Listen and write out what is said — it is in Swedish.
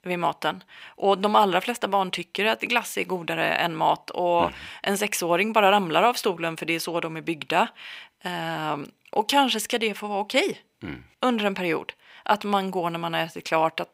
vid maten och de allra flesta barn tycker att glass är godare än mat och mm. en sexåring bara ramlar av stolen för det är så de är byggda. Ehm, och kanske ska det få vara okej mm. under en period. Att man går när man har ätit klart,